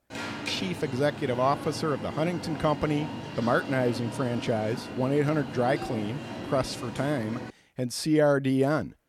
chief executive officer of The Huntington Company, The Martinizing Franchise, 1 800 Dry Clean, Press for Time, and CRDN.